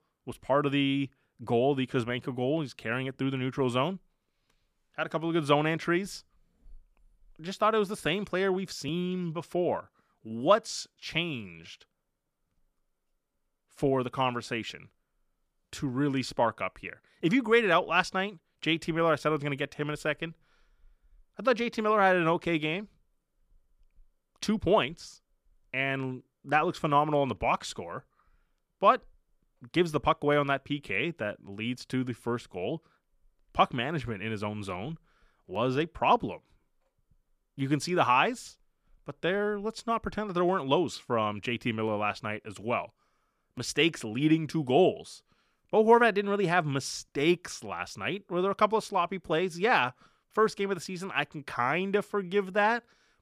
was part of the goal, the Kuzmenko goal. He's carrying it through the neutral zone, had a couple of good zone entries. Just thought it was the same player we've seen before. What's changed? for the conversation to really spark up here. If you graded out last night, JT Miller, I said I was gonna to get to him in a second. I thought JT Miller had an okay game. Two points. And that looks phenomenal on the box score, but gives the puck away on that PK that leads to the first goal. Puck management in his own zone was a problem. You can see the highs, but there let's not pretend that there weren't lows from JT Miller last night as well. Mistakes leading to goals. Bo Horvat didn't really have mistakes last night. Were there a couple of sloppy plays? Yeah, first game of the season, I can kind of forgive that,